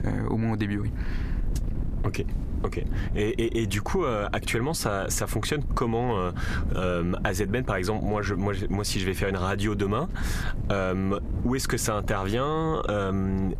au moins au début, oui. Ok. okay. Et, et, et du coup, euh, actuellement, ça, ça fonctionne comment euh, euh, À Z-Ben, par exemple, moi, je, moi, moi, si je vais faire une radio demain, euh, où est-ce que ça intervient